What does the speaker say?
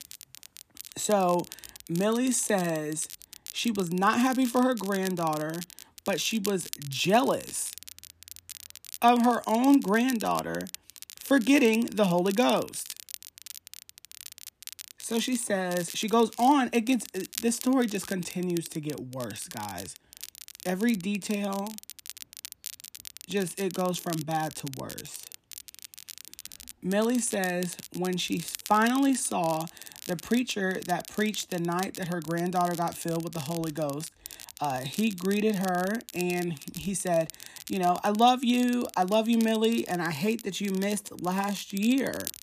So, Millie says she was not happy for her granddaughter, but she was jealous of her own granddaughter forgetting the Holy Ghost. So she says, she goes on, it gets, this story just continues to get worse, guys. Every detail just, it goes from bad to worse. Millie says, when she finally saw the preacher that preached the night that her granddaughter got filled with the Holy Ghost, uh, he greeted her and he said, You know, I love you. I love you, Millie. And I hate that you missed last year